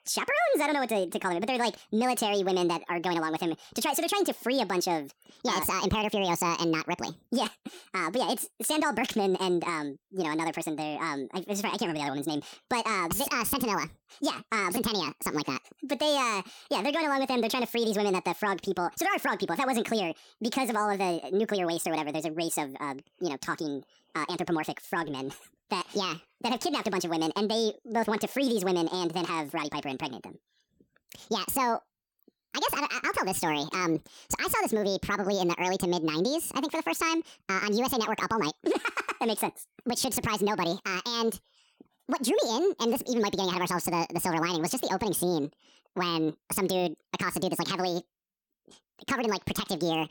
chaperones i don't know what to to call them but they're like military women that are going along with him to try so they're trying to free a bunch of yeah uh, it's uh, imperator furiosa and not ripley yeah uh but yeah it's sandal berkman and um you know another person there um i, was, I can't remember the other woman's name but uh, they, uh yeah uh, Centennia something like that but they uh yeah they're going along with them they're trying to free these women that the frog people so there are frog people if that wasn't clear because of all of the nuclear waste or whatever there's a race of uh you know talking uh, anthropomorphic frog men that yeah. That have kidnapped a bunch of women, and they both want to free these women and then have Roddy Piper impregnate them. Yeah. So I guess I don't, I'll tell this story. Um, so I saw this movie probably in the early to mid 90s, I think, for the first time uh, on USA Network Up All Night. that makes sense. Which should surprise nobody. Uh, and. What drew me in, and this even might be getting ahead of ourselves to the, the silver lining, was just the opening scene when some dude accosts a dude that's like heavily covered in like protective gear